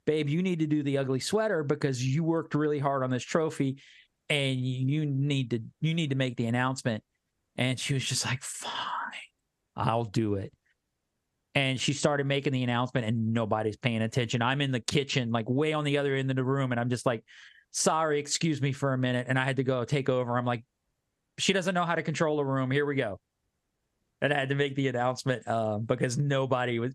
babe, you need to do the ugly sweater because you worked really hard on this trophy, and you need to you need to make the announcement. And she was just like, fuck I'll do it, and she started making the announcement, and nobody's paying attention. I'm in the kitchen, like way on the other end of the room, and I'm just like, "Sorry, excuse me for a minute." And I had to go take over. I'm like, she doesn't know how to control the room. Here we go, and I had to make the announcement uh, because nobody was